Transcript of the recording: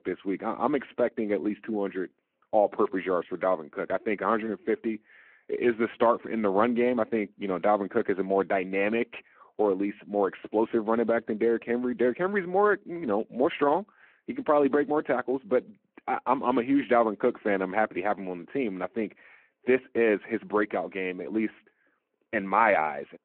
this week I- i'm expecting at least 200 all purpose yards for dalvin cook i think 150 is the start in the run game i think you know dalvin cook is a more dynamic or at least more explosive running back than Derrick Henry. Derrick Henry's more, you know, more strong. He can probably break more tackles. But I, I'm, I'm a huge Dalvin Cook fan. I'm happy to have him on the team, and I think this is his breakout game, at least in my eyes.